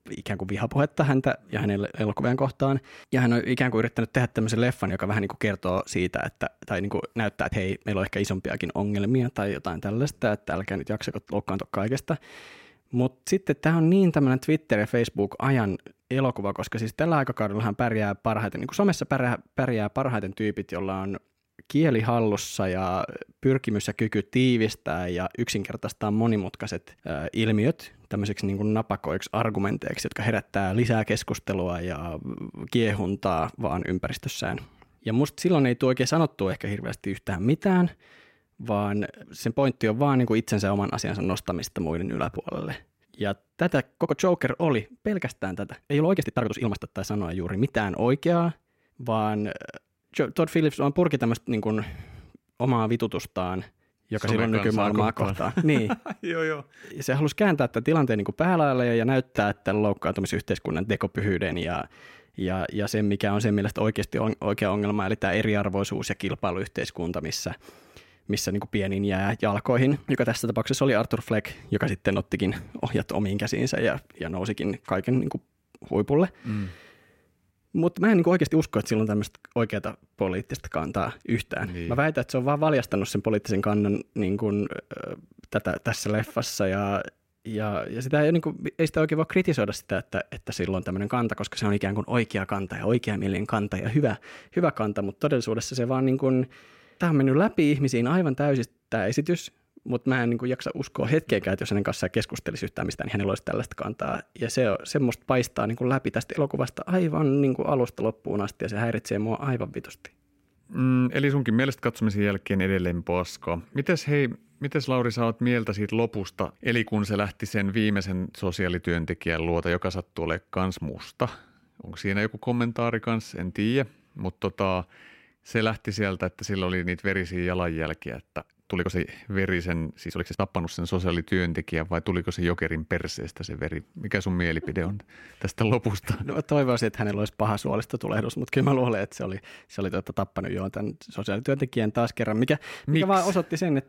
ikään kuin vihapuhetta häntä ja hänen elokuvien kohtaan. Ja hän on ikään kuin yrittänyt tehdä tämmöisen leffan, joka vähän niin kertoo siitä, että, tai niin näyttää, että hei, meillä on ehkä isompiakin ongelmia tai jotain tällaista, että älkää nyt jaksako loukkaantua kaikesta. Mutta sitten tämä on niin tämmöinen Twitter ja Facebook ajan elokuva, koska siis tällä aikakaudella hän pärjää parhaiten, niin kuin somessa pärjää, pärjää parhaiten tyypit, joilla on kielihallussa ja pyrkimys ja kyky tiivistää ja yksinkertaistaa monimutkaiset ilmiöt tämmöiseksi niin kuin napakoiksi argumenteiksi, jotka herättää lisää keskustelua ja kiehuntaa vaan ympäristössään. Ja musta silloin ei tuo oikein sanottua ehkä hirveästi yhtään mitään, vaan sen pointti on vaan niin kuin itsensä ja oman asiansa nostamista muiden yläpuolelle. Ja tätä koko Joker oli, pelkästään tätä, ei ollut oikeasti tarkoitus ilmaista tai sanoa juuri mitään oikeaa, vaan Todd Phillips on purki tämmöstä, niin kuin, omaa vitutustaan, joka siellä on nykymaailmaa se kohtaan. kohtaan. niin. jo, jo. Ja se halusi kääntää tämän tilanteen niin kuin päälailla ja näyttää tämän loukkaantumisyhteiskunnan tekopyhyyden ja, ja, ja sen, mikä on sen mielestä oikeasti on, oikea ongelma, eli tämä eriarvoisuus ja kilpailuyhteiskunta, missä, missä niin pienin jää jalkoihin, joka tässä tapauksessa oli Arthur Fleck, joka sitten ottikin ohjat omiin käsiinsä ja, ja nousikin kaiken niin kuin, huipulle. Mm. Mutta mä en niinku oikeasti usko, että sillä on tämmöistä oikeaa poliittista kantaa yhtään. Hei. Mä väitän, että se on vaan valjastanut sen poliittisen kannan niin kun, tätä, tässä leffassa. Ja, ja, ja sitä ei, niin kun, ei sitä oikein voi kritisoida sitä, että, että sillä on tämmöinen kanta, koska se on ikään kuin oikea kanta ja oikea oikeamielinen kanta ja hyvä, hyvä kanta. Mutta todellisuudessa se vaan. Niin tämä on mennyt läpi ihmisiin aivan täysin tämä esitys. Mutta mä en niin jaksa uskoa hetkeäkään, että jos hänen kanssaan keskustelisi yhtään mistään, niin hänellä olisi tällaista kantaa. Ja se semmoista paistaa niin kuin läpi tästä elokuvasta aivan niin kuin alusta loppuun asti ja se häiritsee mua aivan vitosti. Mm, eli sunkin mielestä katsomisen jälkeen edelleen poskoa. Mites, mites Lauri saat mieltä siitä lopusta, eli kun se lähti sen viimeisen sosiaalityöntekijän luota, joka sattuu olemaan myös musta? Onko siinä joku kommentaari kans, En tiedä. Mutta tota, se lähti sieltä, että sillä oli niitä verisiä jalanjälkiä, että – Tuliko se veri sen, siis oliko se tappanut sen sosiaalityöntekijän vai tuliko se jokerin perseestä se veri? Mikä sun mielipide on tästä lopusta? No toivoisin, että hänellä olisi paha suolista tulehdus, mutta kyllä mä luulen, että se oli, se oli tappanut joo tämän sosiaalityöntekijän taas kerran. mikä Miks? Mikä vaan osoitti sen,